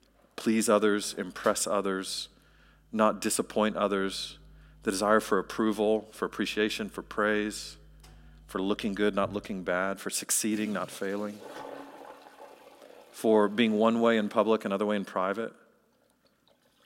please others, impress others, not disappoint others, the desire for approval, for appreciation, for praise, for looking good, not looking bad, for succeeding, not failing, for being one way in public, another way in private.